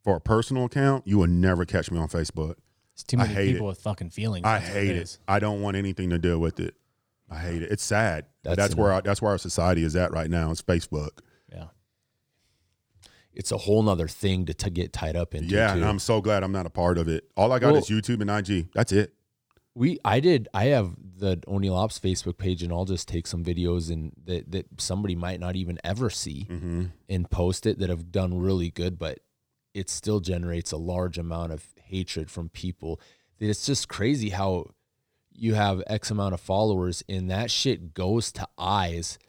for a personal account, you will never catch me on Facebook. It's too many people it. with fucking feelings. That's I hate it, it. I don't want anything to do with it. I hate it. It's sad. That's, that's where I, that's where our society is at right now. It's Facebook. Yeah, it's a whole other thing to, to get tied up into. Yeah, too. and I'm so glad I'm not a part of it. All I got well, is YouTube and IG. That's it. We I did. I have the Oni Lops Facebook page, and I'll just take some videos and that, that somebody might not even ever see mm-hmm. and post it that have done really good, but it still generates a large amount of hatred from people. it's just crazy how. You have X amount of followers, and that shit goes to eyes